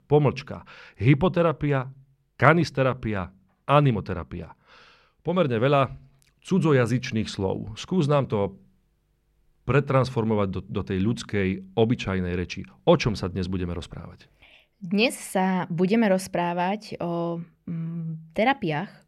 Pomlčka, hypoterapia, kanisterapia, animoterapia. Pomerne veľa cudzojazyčných slov. Skús nám to pretransformovať do, do tej ľudskej, obyčajnej reči. O čom sa dnes budeme rozprávať? Dnes sa budeme rozprávať o terapiách,